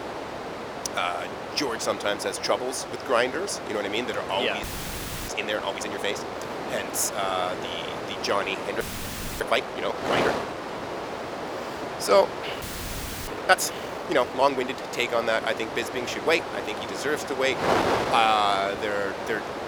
uh, George sometimes has troubles with grinders. You know what I mean. That are always yeah. in there and always in your face. Hence uh, the the Johnny Hendrick fight. You know, grinder. So that's you know long winded take on that. I think Bisping should wait. I think he deserves to wait. Uh, they're they're